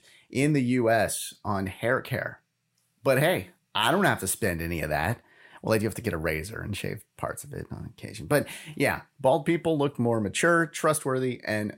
in the us on hair care but hey i don't have to spend any of that well i do have to get a razor and shave parts of it on occasion but yeah bald people look more mature trustworthy and